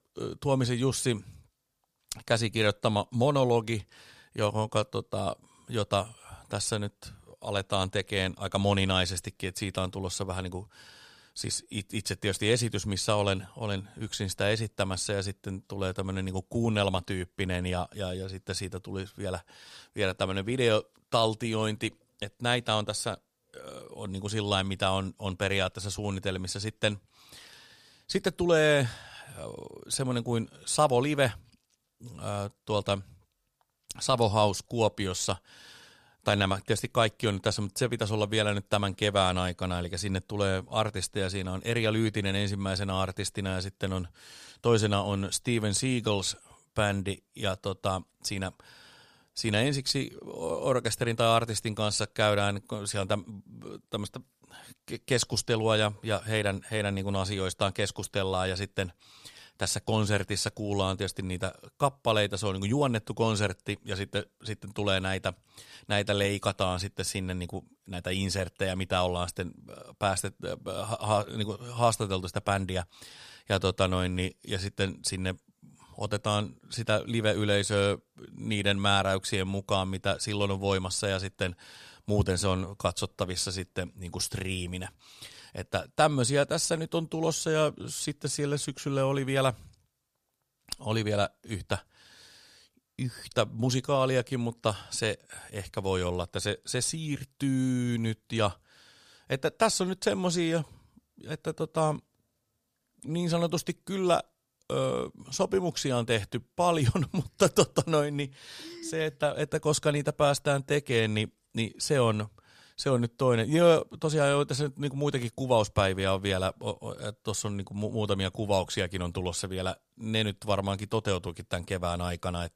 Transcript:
Tuomisen Jussi käsikirjoittama monologi, johon, tota, jota tässä nyt aletaan tekemään aika moninaisestikin, että siitä on tulossa vähän niin kuin, siis itse tietysti esitys, missä olen, olen yksin sitä esittämässä ja sitten tulee tämmöinen niin kuin kuunnelmatyyppinen ja, ja, ja, sitten siitä tulisi vielä, vielä tämmöinen videotaltiointi, että näitä on tässä on niin kuin sillain, mitä on, on periaatteessa suunnitelmissa. Sitten, sitten tulee semmoinen kuin Savo Live tuolta Savohaus Kuopiossa, tai nämä tietysti kaikki on nyt tässä, mutta se pitäisi olla vielä nyt tämän kevään aikana. Eli sinne tulee artisteja. Siinä on eri Lyytinen ensimmäisenä artistina ja sitten on toisena on Steven Siegels bändi. Ja tota, siinä, siinä ensiksi orkesterin tai artistin kanssa käydään siellä on keskustelua ja, ja heidän, heidän niin asioistaan keskustellaan ja sitten tässä konsertissa kuullaan tietysti niitä kappaleita, se on niin kuin juonnettu konsertti ja sitten, sitten tulee näitä, näitä leikataan sitten sinne niin kuin näitä inserttejä, mitä ollaan sitten päästet, niin kuin haastateltu sitä bändiä ja, tota noin, niin, ja sitten sinne otetaan sitä live-yleisöä niiden määräyksien mukaan, mitä silloin on voimassa ja sitten muuten se on katsottavissa sitten niin kuin striiminä. Että tämmöisiä tässä nyt on tulossa ja sitten siellä syksyllä oli vielä, oli vielä yhtä, yhtä musikaaliakin, mutta se ehkä voi olla, että se, se siirtyy nyt. Ja, että tässä on nyt semmoisia, että tota, niin sanotusti kyllä ö, sopimuksia on tehty paljon, mutta tota noin, niin se, että, että koska niitä päästään tekemään, niin, niin se on se on nyt toinen. Joo, tosiaan, jo tässä nyt niin kuin muitakin kuvauspäiviä on vielä. Tuossa on niin kuin muutamia kuvauksiakin on tulossa vielä. Ne nyt varmaankin toteutuukin tämän kevään aikana.